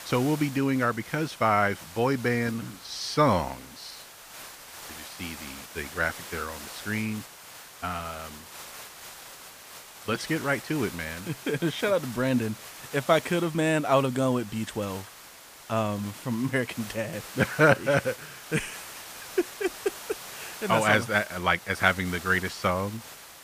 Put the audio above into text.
So we'll be doing our because five boy band songs, as you see the the graphic there on the screen. Um, let's get right to it, man! Shout out to Brandon. If I could have, man, I would have gone with B twelve um, from American Dad. oh, as that like as having the greatest song,